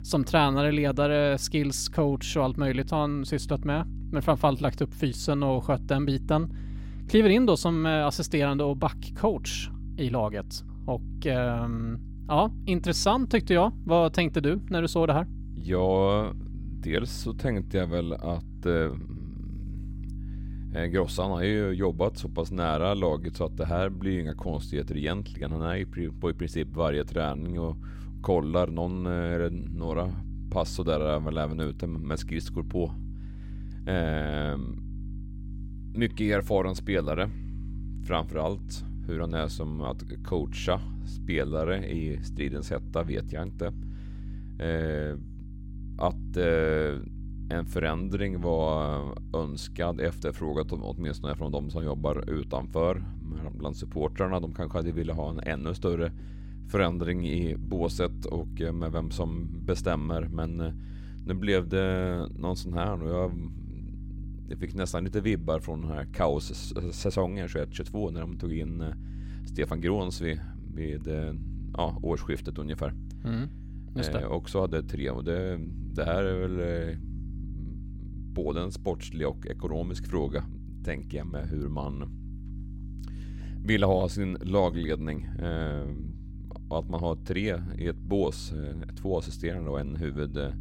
som tränare, ledare, skills, coach och allt möjligt har han sysslat med men framförallt lagt upp fysen och skött den biten. Kliver in då som uh, assisterande och backcoach i laget och uh, Ja, Intressant tyckte jag. Vad tänkte du när du såg det här? Ja, dels så tänkte jag väl att, eh, Grossan har ju jobbat så pass nära laget så att det här blir ju inga konstigheter egentligen. Han är ju på i princip varje träning och, och kollar. Någon, några pass och där är väl även ute med skridskor på. Eh, mycket erfaren spelare, framförallt. Hur han är som att coacha spelare i stridens hetta vet jag inte. Att en förändring var önskad, efterfrågad åtminstone från de som jobbar utanför bland supportrarna. De kanske hade velat ha en ännu större förändring i båset och med vem som bestämmer. Men nu blev det någon sån här. Och jag det fick nästan lite vibbar från den här kaossäsongen 2021-2022 när de tog in eh, Stefan Gråns vid, vid eh, ja, årsskiftet ungefär. Mm, det. Eh, också hade tre. Och det, det här är väl eh, både en sportslig och ekonomisk fråga. Tänker jag med hur man vill ha sin lagledning. Eh, att man har tre i ett bås, eh, två assisterande och en huvud. Eh,